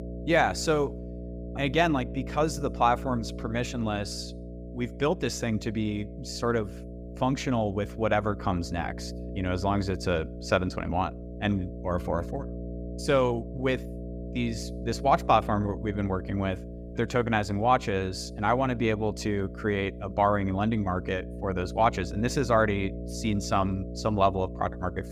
Yeah. So, again, like because of the platform's permissionless, we've built this thing to be sort of functional with whatever comes next, you know, as long as it's a 721 or a 404. So, with these, this watch platform we've been working with. They're tokenizing watches. And I want to be able to create a borrowing and lending market for those watches. And this has already seen some some level of product market